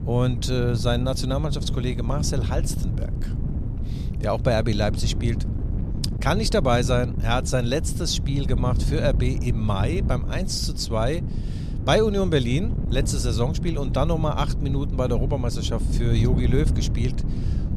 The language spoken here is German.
Und äh, sein Nationalmannschaftskollege Marcel Halstenberg, der auch bei RB Leipzig spielt, kann nicht dabei sein. Er hat sein letztes Spiel gemacht für RB im Mai beim 1-2 bei Union Berlin. Letztes Saisonspiel und dann nochmal acht Minuten bei der Europameisterschaft für Jogi Löw gespielt.